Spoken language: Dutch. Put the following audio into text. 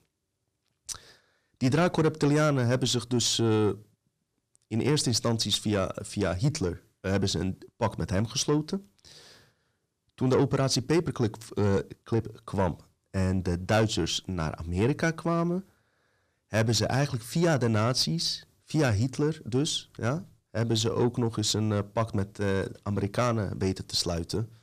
Die Draco-reptilianen hebben zich dus uh, in eerste instantie via, via Hitler uh, hebben ze een pak met hem gesloten. Toen de operatie Paperclip uh, kwam en de Duitsers naar Amerika kwamen, hebben ze eigenlijk via de naties, via Hitler dus, ja, hebben ze ook nog eens een uh, pak met de uh, Amerikanen weten te sluiten